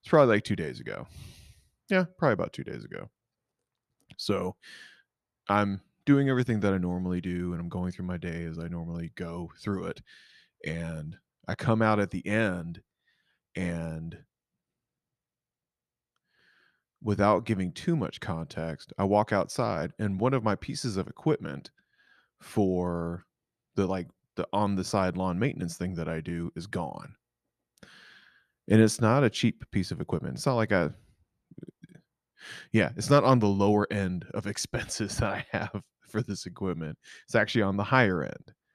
probably like two days ago. Yeah, probably about two days ago. So, I'm doing everything that i normally do and i'm going through my day as i normally go through it and i come out at the end and without giving too much context i walk outside and one of my pieces of equipment for the like the on the side lawn maintenance thing that i do is gone and it's not a cheap piece of equipment it's not like a yeah it's not on the lower end of expenses that i have for this equipment. It's actually on the higher end.